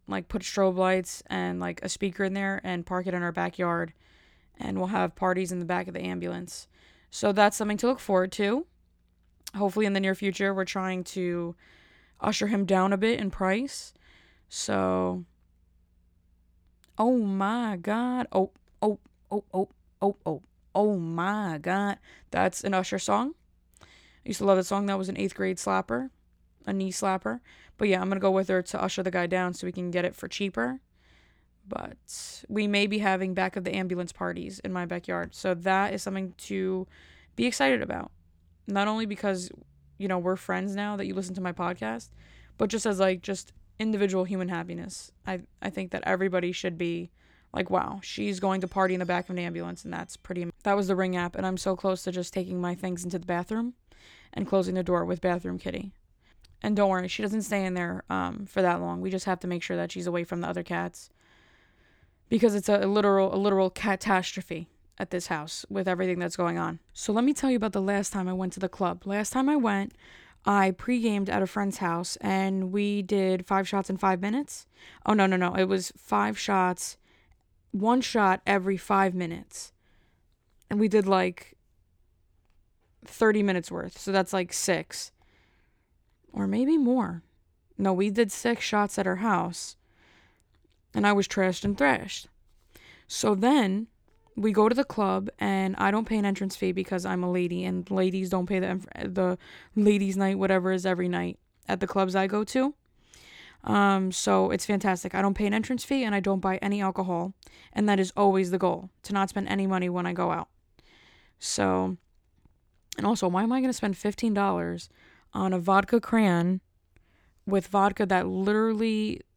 like put strobe lights and like a speaker in there and park it in our backyard, and we'll have parties in the back of the ambulance. So that's something to look forward to. Hopefully in the near future, we're trying to, usher him down a bit in price. So, oh my God, oh oh oh oh oh oh oh my god that's an usher song. I used to love that song that was an eighth grade slapper, a knee slapper but yeah, I'm gonna go with her to usher the guy down so we can get it for cheaper but we may be having back of the ambulance parties in my backyard. So that is something to be excited about not only because you know we're friends now that you listen to my podcast, but just as like just individual human happiness I, I think that everybody should be, like wow she's going to party in the back of an ambulance and that's pretty that was the ring app and i'm so close to just taking my things into the bathroom and closing the door with bathroom kitty and don't worry she doesn't stay in there um, for that long we just have to make sure that she's away from the other cats because it's a literal a literal catastrophe at this house with everything that's going on so let me tell you about the last time i went to the club last time i went i pre-gamed at a friend's house and we did five shots in five minutes oh no no no it was five shots one shot every 5 minutes and we did like 30 minutes worth so that's like 6 or maybe more no we did 6 shots at her house and i was trashed and thrashed so then we go to the club and i don't pay an entrance fee because i'm a lady and ladies don't pay the the ladies night whatever is every night at the clubs i go to um, so it's fantastic. I don't pay an entrance fee, and I don't buy any alcohol, and that is always the goal—to not spend any money when I go out. So, and also, why am I going to spend fifteen dollars on a vodka crayon with vodka that literally